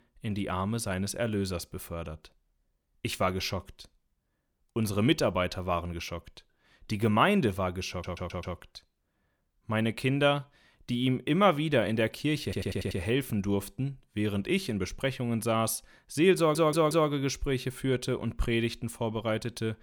in die Arme seines Erlösers befördert. Ich war geschockt. Unsere Mitarbeiter waren geschockt. Die Gemeinde war geschockt. Meine Kinder, die ihm immer wieder in der Kirche helfen durften, während ich in Besprechungen saß, Seelsorgegespräche führte und Predigten vorbereitete,